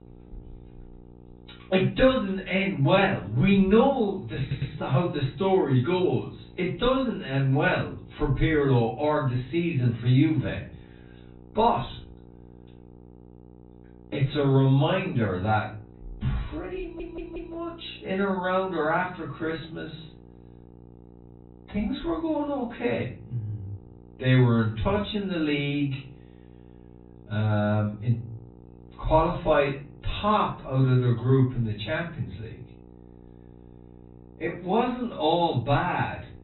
it doesn't end well. We know the, how the story goes. It doesn't end well for Pirlo or the season for Juve, but it's a reminder that pretty much in round or after Christmas, things were going okay. Mm-hmm. They were in touch in the league, um, in qualified top out of their group in the Champions League. It wasn't all bad,